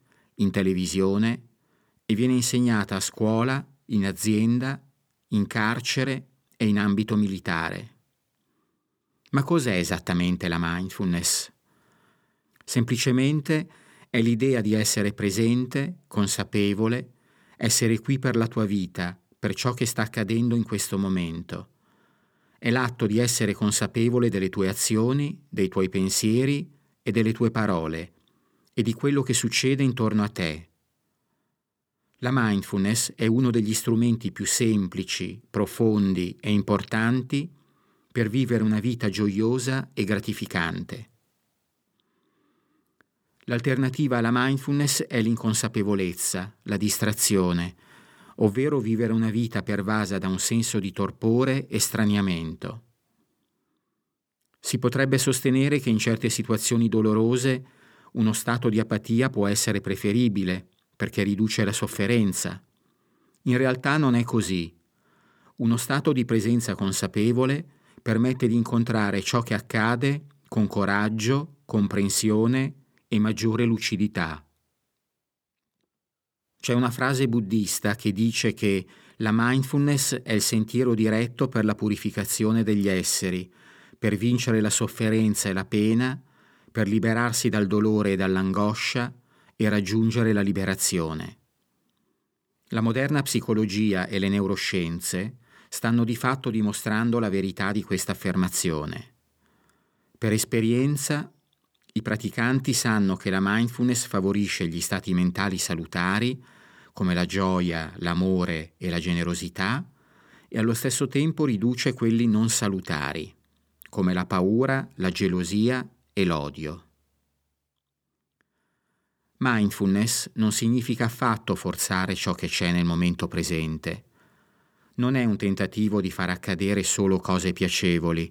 in televisione e viene insegnata a scuola, in azienda, in carcere e in ambito militare. Ma cos'è esattamente la mindfulness? Semplicemente è l'idea di essere presente, consapevole, essere qui per la tua vita, per ciò che sta accadendo in questo momento, è l'atto di essere consapevole delle tue azioni, dei tuoi pensieri e delle tue parole e di quello che succede intorno a te. La mindfulness è uno degli strumenti più semplici, profondi e importanti per vivere una vita gioiosa e gratificante. L'alternativa alla mindfulness è l'inconsapevolezza, la distrazione, ovvero vivere una vita pervasa da un senso di torpore e straniamento. Si potrebbe sostenere che in certe situazioni dolorose uno stato di apatia può essere preferibile perché riduce la sofferenza. In realtà non è così. Uno stato di presenza consapevole permette di incontrare ciò che accade con coraggio, comprensione, e maggiore lucidità. C'è una frase buddista che dice che la mindfulness è il sentiero diretto per la purificazione degli esseri, per vincere la sofferenza e la pena, per liberarsi dal dolore e dall'angoscia e raggiungere la liberazione. La moderna psicologia e le neuroscienze stanno di fatto dimostrando la verità di questa affermazione. Per esperienza i praticanti sanno che la mindfulness favorisce gli stati mentali salutari, come la gioia, l'amore e la generosità, e allo stesso tempo riduce quelli non salutari, come la paura, la gelosia e l'odio. Mindfulness non significa affatto forzare ciò che c'è nel momento presente. Non è un tentativo di far accadere solo cose piacevoli